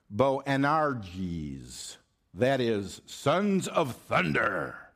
Boanerges, that is, Sons of Thunder."